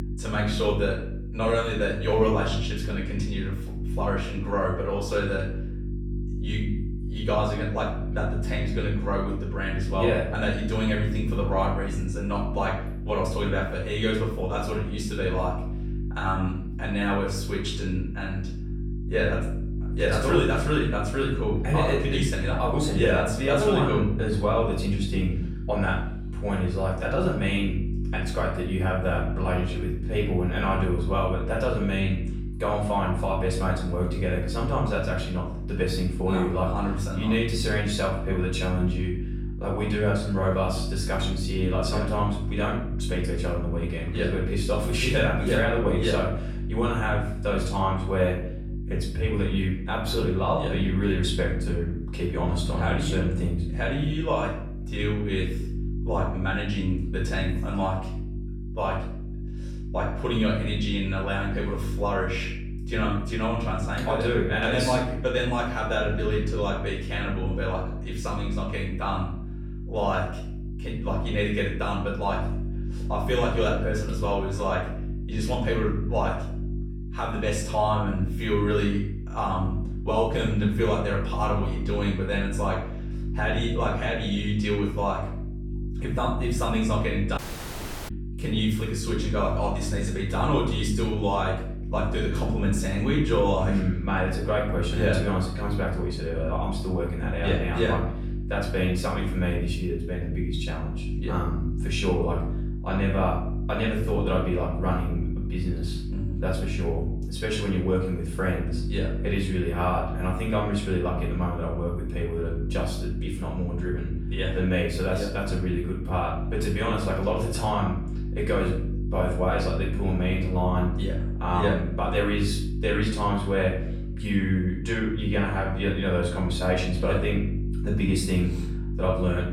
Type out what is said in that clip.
to make sure that not only that your relationship is going to continue to f- flourish and grow, but also that you. You guys are gonna like that. The team's gonna grow with the brand as well, yeah. and that you're doing everything for the right reasons, and not like what I was talking about for egos before. That's what it used to be like, um, and now we've switched. And and yeah, that's yeah, that's, that's cool. really that's really that's really cool. And uh, it, could it, you send me that? I will send you. Yeah, that. That. The that's the other that's really one cool. as well. That's interesting on that point. Is like that doesn't mean, and it's great that you have that relationship with people, and, and I do as well. But that doesn't mean. Go and find five best mates and work together because sometimes that's actually not the best thing for no, you. Like hundred percent, you not. need to surround yourself with people that challenge you. Like we do have some robust discussions here. Like sometimes yeah. we don't speak to each other on the weekend because yeah. we're pissed off. with shit yeah. that happens yeah. throughout the week. Yeah. So you want to have those times where it's people that you absolutely love yeah. but you really respect to keep you honest on how do you, certain things. How do you like deal with like managing the team and like like like putting your energy in allowing people to flourish. Do you know do you know what I'm trying to say? But I do. And, and it's- then like but then like have that ability to like be accountable and be like if something's not getting done like can, like you need to get it done but like I feel like you're that person as well who's like you just want people to like have the best time and feel really um welcomed and feel like they're a part of what you're doing but then it's like how do you like how do you deal with like if th- if something's not getting done can you flick a switch and go, like, oh, this needs to be done? Or do you still, like, like, do the compliment sandwich? Or, like, mm, mate, that's a great question. Yeah. And to be honest, it comes back to what you said earlier. Like, I'm still working that out yeah, now. Yeah. Like, that's been something for me this year that's been the biggest challenge yeah. um, for sure. Like, I never. I never thought that i'd be like running a business mm. that's for sure especially when you're working with friends yeah it is really hard and i think i'm just really lucky at the moment that i work with people that are just if not more driven yeah. than me so that's yeah. that's a really good part but to be honest like a lot of the time it goes both ways like they're pulling me into line yeah, um, yeah. but there is there is times where you do you're gonna have you know those conversations but yeah. i think the biggest thing that i've learned